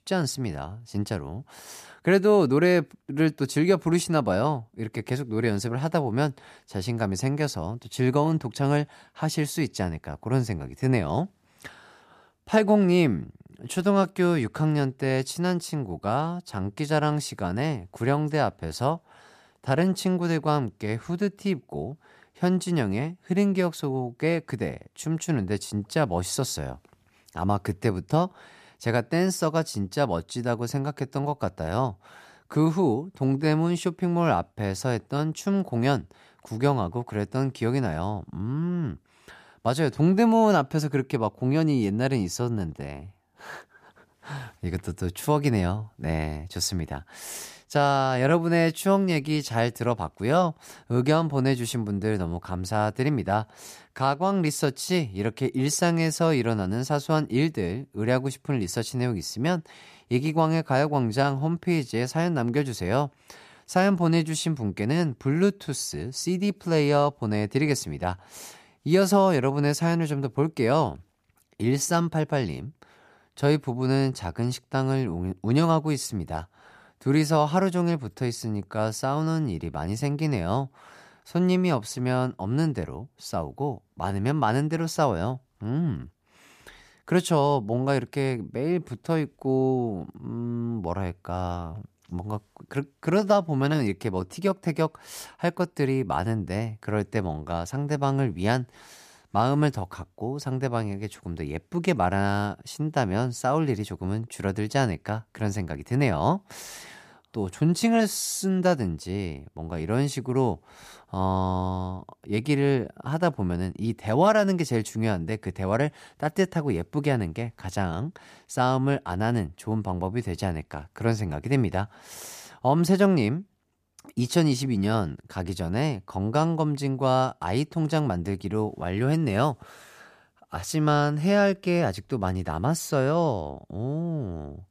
않습니다. 진짜로. 그래도 노래를 또 즐겨 부르시나 봐요. 이렇게 계속 노래 연습을 하다 보면 자신감이 생겨서 또 즐거운 독창을 하실 수 있지 않을까. 그런 생각이 드네요. 80님, 초등학교 6학년 때 친한 친구가 장기 자랑 시간에 구령대 앞에서 다른 친구들과 함께 후드티 입고 현진영의 흐린 기억 속에 그대 춤추는데 진짜 멋있었어요. 아마 그때부터 제가 댄서가 진짜 멋지다고 생각했던 것같아요그후 동대문 쇼핑몰 앞에서 했던 춤 공연 구경하고 그랬던 기억이 나요. 음 맞아요. 동대문 앞에서 그렇게 막 공연이 옛날엔 있었는데. 이것도 또 추억이네요 네 좋습니다 자 여러분의 추억 얘기 잘 들어봤고요 의견 보내주신 분들 너무 감사드립니다 가광 리서치 이렇게 일상에서 일어나는 사소한 일들 의뢰하고 싶은 리서치 내용 있으면 이기광의 가요광장 홈페이지에 사연 남겨주세요 사연 보내주신 분께는 블루투스 CD 플레이어 보내드리겠습니다 이어서 여러분의 사연을 좀더 볼게요 1388님 저희 부부는 작은 식당을 운영하고 있습니다. 둘이서 하루 종일 붙어 있으니까 싸우는 일이 많이 생기네요. 손님이 없으면 없는 대로 싸우고, 많으면 많은 대로 싸워요. 음. 그렇죠. 뭔가 이렇게 매일 붙어 있고, 음, 뭐랄까. 뭔가, 그러다 보면은 이렇게 뭐 티격태격 할 것들이 많은데, 그럴 때 뭔가 상대방을 위한 마음을 더 갖고 상대방에게 조금 더 예쁘게 말하신다면 싸울 일이 조금은 줄어들지 않을까? 그런 생각이 드네요. 또, 존칭을 쓴다든지 뭔가 이런 식으로, 어, 얘기를 하다 보면은 이 대화라는 게 제일 중요한데 그 대화를 따뜻하고 예쁘게 하는 게 가장 싸움을 안 하는 좋은 방법이 되지 않을까? 그런 생각이 듭니다. 엄세정님. 음, 2022년 가기 전에 건강검진과 아이통장 만들기로 완료했네요. 하지만 해야 할게 아직도 많이 남았어요. 오,